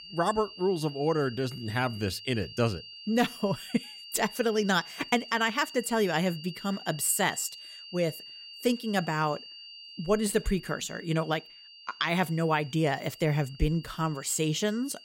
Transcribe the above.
Robert Rules of Order doesn't have this in it, does it? No. definitely not. And and I have to tell you I have become obsessed with thinking about what is the precursor? You know, like I have no idea if there have been conversations,